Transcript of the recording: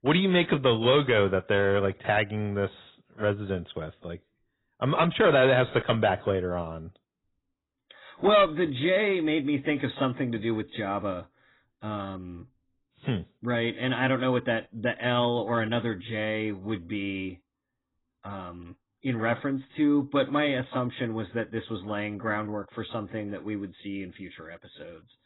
what do you make of the logo that they're like tagging this residence with? Like, I'm, I'm sure that it has to come back later on. Well, the J made me think of something to do with Java. Um, hmm. Right. And I don't know what that the L or another J would be um, in reference to. But my assumption was that this was laying groundwork for something that we would see in future episodes